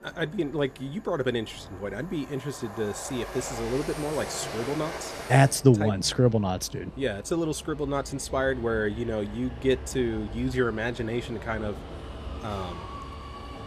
I'd be in, like you brought up an interesting point. I'd be interested to see if this is a little bit more like Scribble Knots. That's the type. one. Scribble Knots, dude. Yeah, it's a little Scribble Knots inspired where, you know, you get to use your imagination to kind of um